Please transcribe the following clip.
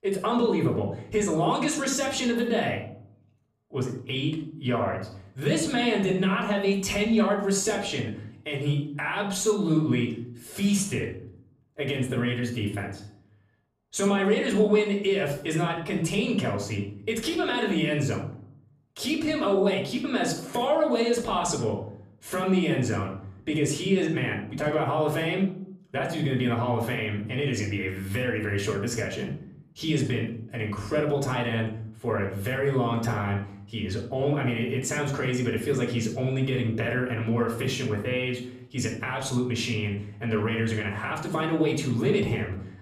It's unbelievable. His longest reception of the day was eight yards. This man did not have a 10 yard reception, and he absolutely feasted against the Raiders' defense. So my Raiders will win if is not contain Kelsey. It's keep him out of the end zone. Keep him away. Keep him as far away as possible from the end zone. Because he is, man, we talk about Hall of Fame. That's who's going to be in the Hall of Fame, and it is going to be a very, very short discussion. He has been an incredible tight end. For a very long time. He is only, I mean, it, it sounds crazy, but it feels like he's only getting better and more efficient with age. He's an absolute machine, and the Raiders are going to have to find a way to limit him